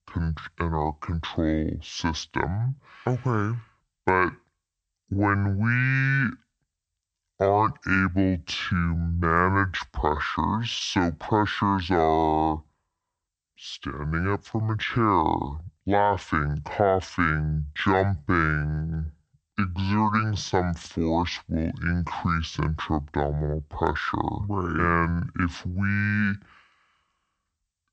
cont- and our control system. Okay, but when we aren't able to manage pressures so pressures are standing up from a chair laughing coughing jumping exerting some force will increase intra-abdominal pressure right and if we